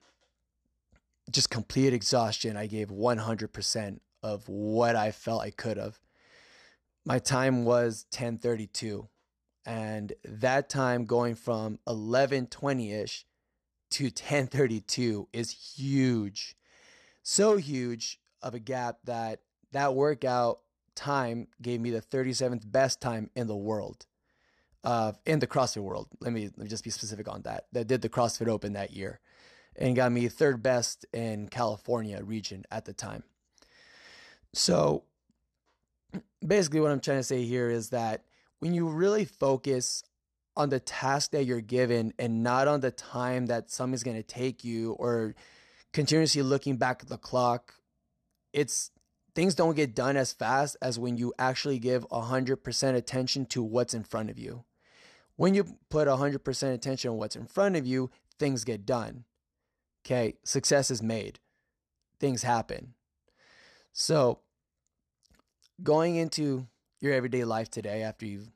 Just complete exhaustion. I gave 100% of what I felt I could have. My time was 10.32, and that time going from 11.20-ish to 10.32 is huge, so huge of a gap that that workout time gave me the 37th best time in the world, uh, in the CrossFit world. Let me, let me just be specific on that. That did the CrossFit Open that year and got me third best in California region at the time. So… Basically, what I'm trying to say here is that when you really focus on the task that you're given and not on the time that something's going to take you or continuously looking back at the clock, it's things don't get done as fast as when you actually give 100% attention to what's in front of you. When you put 100% attention on what's in front of you, things get done. Okay, success is made, things happen. So, Going into your everyday life today after you